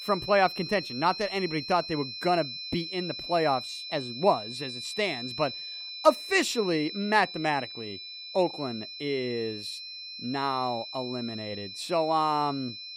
from playoff contention. not that anybody thought they were going to be in the playoffs as it was, as it stands. but officially, mathematically, Oakland is now eliminated. So um